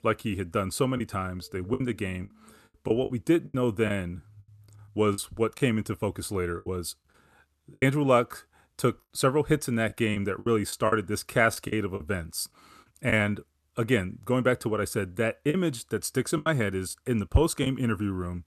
like he had done so many times. They win the game, but what we didn't know then was what came into focus later it was Andrew Luck took several hits in that game that really started this cascade of events, and. Again, going back to what I said, that image that sticks in my head is in the post game interview room.